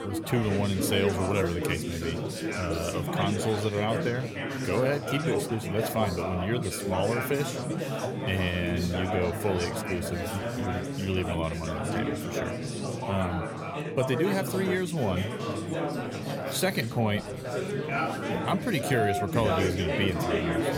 was two to one in sales or whatever the case may be, uh, of consoles that are out there, go ahead, keep it exclusive. That's fine. But when you're the smaller fish. And you go fully exclusive, mm-hmm. you're you're leaving a lot of money on the table for sure. um But they do have three years. One second point, I'm pretty curious where Call of Duty is going to be in three years